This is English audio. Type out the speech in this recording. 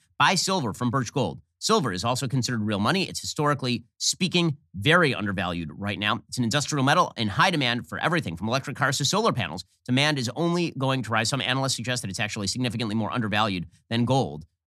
Buy silver from Birch Gold. Silver is also considered real money. It's historically speaking very undervalued right now. It's an industrial metal in high demand for everything, from electric cars to solar panels. Demand is only going to rise. Some analysts suggest that it's actually significantly more undervalued than gold.